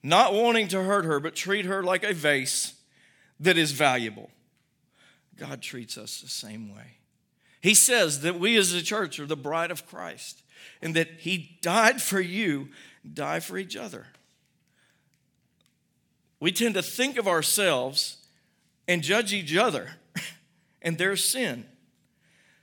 not wanting to hurt her, but treat her like a vase that is valuable. God treats us the same way. He says that we as a church are the bride of Christ and that he died for you, die for each other. We tend to think of ourselves and judge each other and their sin